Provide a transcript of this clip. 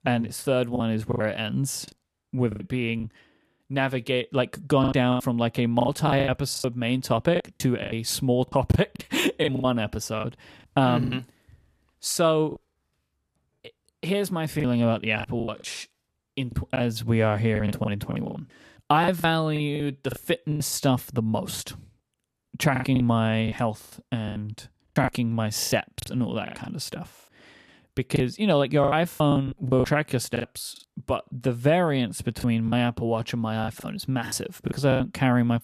and its third one is where it ends, with it being navigate like gone down from like a multi-episode main topic to a small topic in one episode. Um, mm-hmm. So, here's my feeling about the Apple Watch. Into, as we are here in 2021, I value the fitness stuff the most, tracking my health and tracking my steps and all that kind of stuff. Because, you know, like your iPhone will track your steps, but the variance between my Apple Watch and my iPhone is massive because I don't carry my